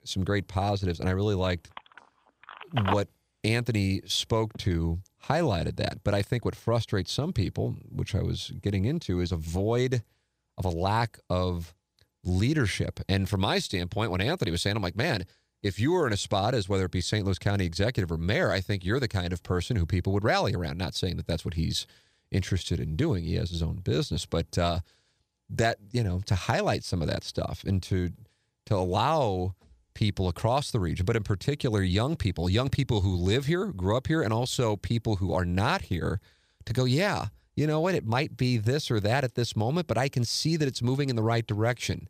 some great positives. And I really liked what Anthony spoke to highlighted that. But I think what frustrates some people, which I was getting into, is a void of a lack of leadership. And from my standpoint, when Anthony was saying, I'm like, man, if you were in a spot as whether it be St. Louis County executive or mayor, I think you're the kind of person who people would rally around, not saying that that's what he's Interested in doing, he has his own business. But uh, that, you know, to highlight some of that stuff and to to allow people across the region, but in particular young people, young people who live here, grew up here, and also people who are not here, to go, yeah, you know what, it might be this or that at this moment, but I can see that it's moving in the right direction.